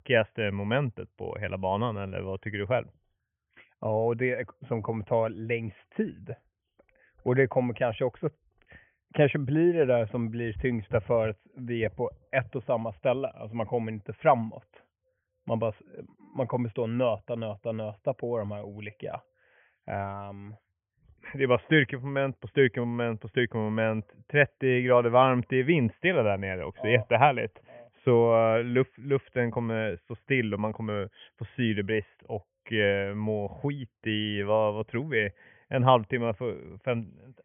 momentet på hela banan, eller vad tycker du själv? Ja, och det som kommer ta längst tid. Och det kommer kanske också kanske bli det där som blir tyngsta för att vi är på ett och samma ställe. Alltså man kommer inte framåt. Man, bara, man kommer stå och nöta, nöta, nöta på de här olika. Um. Det är bara styrkemoment på styrkemoment på styrkemoment. 30 grader varmt. Det är vindstilla där nere också. Ja. Jättehärligt. Ja. Så luft, luften kommer stå still och man kommer få syrebrist. Och- och må skit i, vad, vad tror vi, en